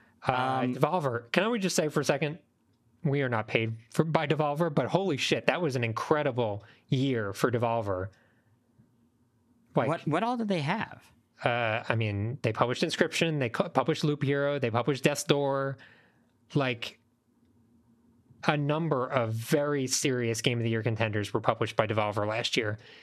Uh, um, Devolver, can I just say for a second, we are not paid for, by Devolver, but holy shit, that was an incredible year for Devolver. Like, what? What all did they have? Uh, I mean, they published Inscription, they cu- published Loop Hero, they published Death Door. Like a number of very serious Game of the Year contenders were published by Devolver last year.